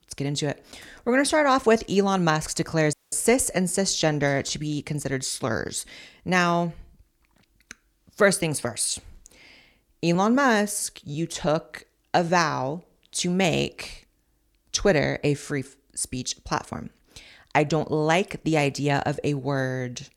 let's get into it. We're going to start off with Elon Musk declares cis and cisgender to be considered slurs. Now, first things first Elon Musk, you took a vow to make Twitter a free speech platform. I don't like the idea of a word